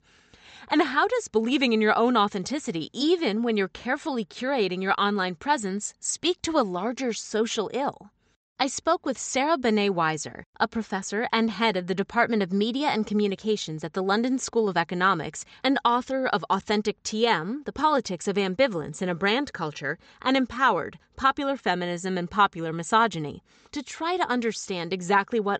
And how does believing in your own authenticity, even when you're carefully curating your online presence, speak to a larger social ill? I spoke with Sarah Benet Weiser, a professor and head of the Department of Media and Communications at the London School of Economics, and author of Authentic TM, The Politics of Ambivalence in a Brand Culture, and Empowered, Popular Feminism and Popular Misogyny, to try to understand exactly what